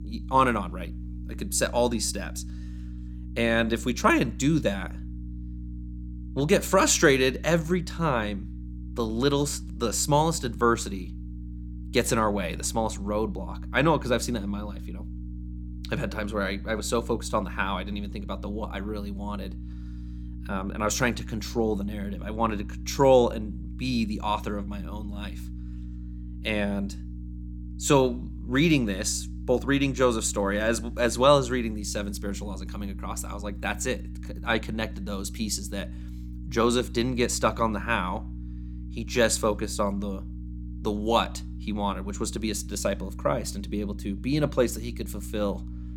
on and on right i could set all these steps and if we try and do that we'll get frustrated every time the little, the smallest adversity gets in our way the smallest roadblock i know it because i've seen that in my life you know i've had times where I, I was so focused on the how i didn't even think about the what i really wanted um, and i was trying to control the narrative i wanted to control and be the author of my own life and so reading this both reading joseph's story as, as well as reading these seven spiritual laws and coming across that, i was like that's it i connected those pieces that joseph didn't get stuck on the how he just focused on the the what he wanted which was to be a disciple of christ and to be able to be in a place that he could fulfill